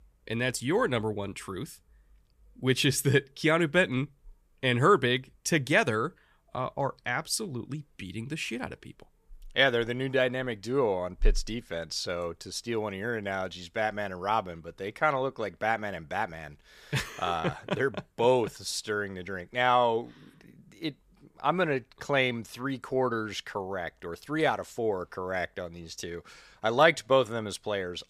And that's your number one truth, which is that Keanu Benton and Herbig together uh, are absolutely beating the shit out of people. Yeah, they're the new dynamic duo on Pitt's defense. So, to steal one of your analogies, Batman and Robin, but they kind of look like Batman and Batman. Uh, they're both stirring the drink. Now. I'm gonna claim three quarters correct or three out of four correct on these two. I liked both of them as players